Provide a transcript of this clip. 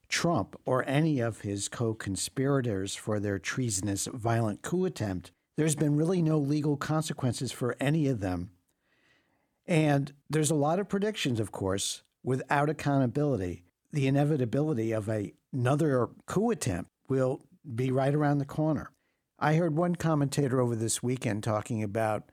Trump or any of his co conspirators for their treasonous, violent coup attempt. There's been really no legal consequences for any of them. And there's a lot of predictions, of course. Without accountability, the inevitability of a, another coup attempt will be right around the corner. I heard one commentator over this weekend talking about